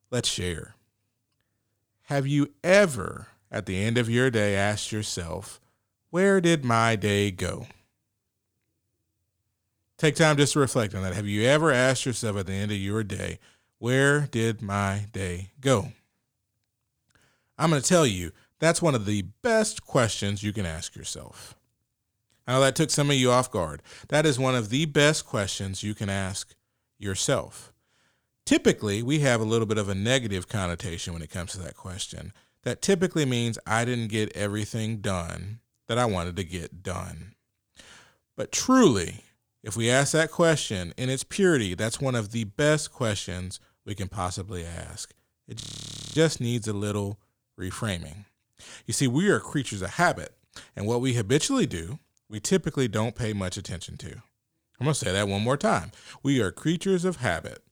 let's share. Have you ever, at the end of your day, asked yourself, Where did my day go? Take time just to reflect on that. Have you ever asked yourself, at the end of your day, where did my day go? I'm going to tell you, that's one of the best questions you can ask yourself. I know that took some of you off guard. That is one of the best questions you can ask yourself. Typically, we have a little bit of a negative connotation when it comes to that question. That typically means I didn't get everything done that I wanted to get done. But truly, if we ask that question in its purity, that's one of the best questions we can possibly ask. It just needs a little reframing. You see, we are creatures of habit, and what we habitually do, we typically don't pay much attention to. I'm gonna say that one more time. We are creatures of habit,